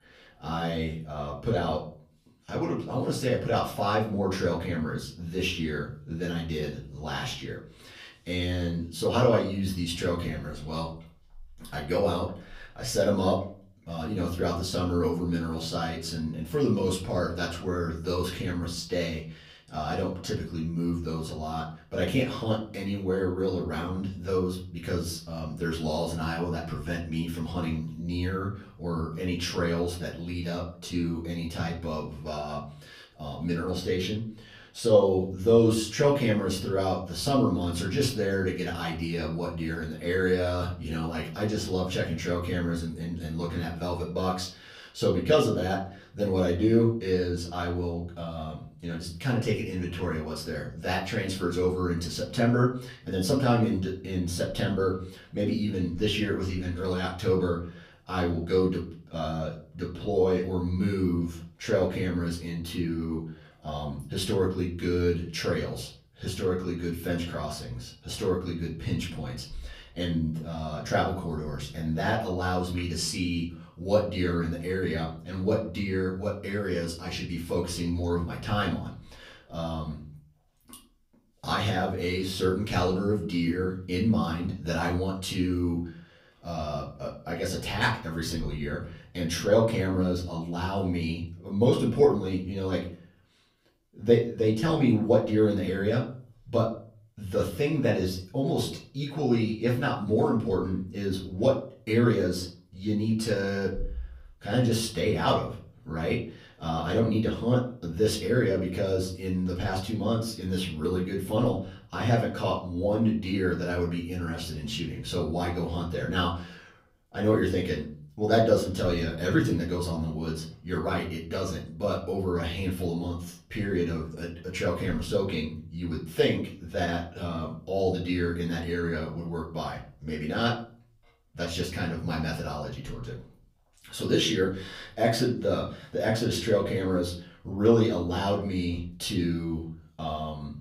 put out I would I want to say I put out five more trail cameras this year than I did last year. And so how do I use these trail cameras? Well, I go out, I set them up, uh, you know throughout the summer over mineral sites and, and for the most part that's where those cameras stay uh, i don't typically move those a lot but i can't hunt anywhere real around those because um, there's laws in iowa that prevent me from hunting near or any trails that lead up to any type of uh, uh, mineral Station, so those trail cameras throughout the summer months are just there to get an idea of what deer are in the area. You know, like I just love checking trail cameras and, and, and looking at velvet bucks. So because of that, then what I do is I will, uh, you know, just kind of take an inventory of what's there. That transfers over into September, and then sometime in in September, maybe even this year, it was even early October, I will go de- uh, deploy or move trail cameras into um, historically good trails historically good fence crossings historically good pinch points and uh, travel corridors and that allows me to see what deer are in the area and what deer what areas i should be focusing more of my time on um, i have a certain caliber of deer in mind that i want to uh, I guess attack every single year and trail cameras allow me, most importantly, you know like they they tell me what deer in the area, but the thing that is almost equally, if not more important is what areas you need to kind of just stay out of. Right, uh, I don't need to hunt this area because in the past two months in this really good funnel, I haven't caught one deer that I would be interested in shooting. So why go hunt there? Now, I know what you're thinking. Well, that doesn't tell you everything that goes on in the woods. You're right, it doesn't. But over a handful of month period of a, a trail camera soaking, you would think that uh, all the deer in that area would work by. Maybe not. That's just kind of my methodology towards it. So, this year, Ex- the, the Exodus trail cameras really allowed me to um,